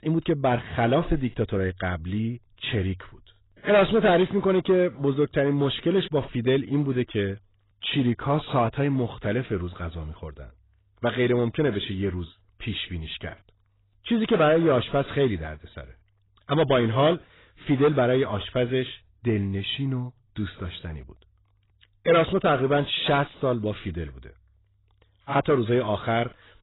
این بود که برخلاف دیکتاتورای قبلی چریک بود اراسمو تعریف میکنه که بزرگترین مشکلش با فیدل این بوده که چریک ها ساعتهای مختلف روز غذا میخوردن و غیر ممکنه بشه یه روز پیش بینیش کرد چیزی که برای یه آشپز خیلی دردسره اما با این حال فیدل برای آشپزش دلنشین و دوست داشتنی بود. اراسمو تقریبا 60 سال با فیدل بوده. حتی روزای آخر